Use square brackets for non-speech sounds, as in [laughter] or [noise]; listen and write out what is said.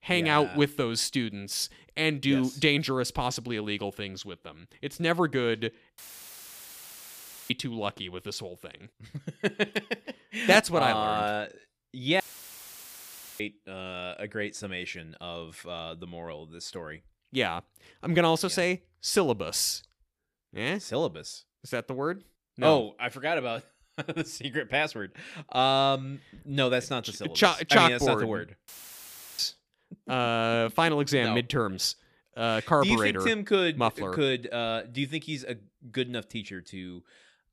hang yeah. out with those students and do yes. dangerous, possibly illegal things with them. It's never good. way too lucky with this whole thing. [laughs] that's what uh, I learned. Yeah. great uh, a great summation of uh, the moral of this story. Yeah, I'm gonna also yeah. say. Syllabus. Yeah? Syllabus. Is that the word? No, oh, I forgot about [laughs] the secret password. Um no, that's not the syllabus. Ch- I mean, that's not the word. Chock. Uh final exam, no. midterms. Uh carburetor, Do you think Tim could muffler. could uh, do you think he's a good enough teacher to